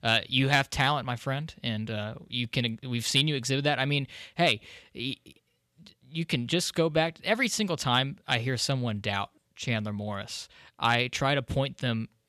uh, you have talent, my friend, and uh, you can we've seen you exhibit that. I mean, hey, you can just go back. Every single time I hear someone doubt Chandler Morris, I try to point them